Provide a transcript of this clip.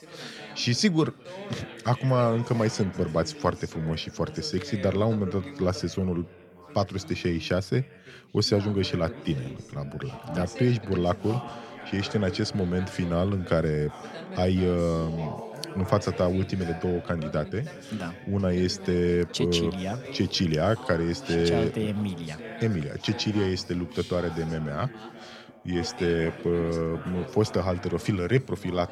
Și sigur, Acum, încă mai sunt bărbați foarte frumoși și foarte sexy, dar la un moment dat, la sezonul 466, o să ajungă și la tine, la burlac. Da. Dar tu ești burlacul și ești în acest moment final în care ai în fața ta ultimele două candidate. Da. Una este Cecilia. Cecilia, care este. Cealaltă Emilia. Emilia. Cecilia este luptătoare de MMA. Este uh, fostă halterofilă